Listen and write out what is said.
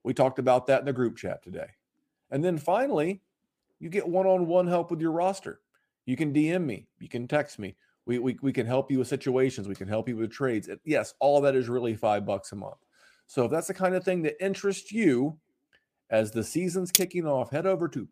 we talked about that in the group chat today and then finally you get one on one help with your roster you can dm me you can text me we, we, we can help you with situations we can help you with trades yes all that is really five bucks a month so if that's the kind of thing that interests you as the season's kicking off head over to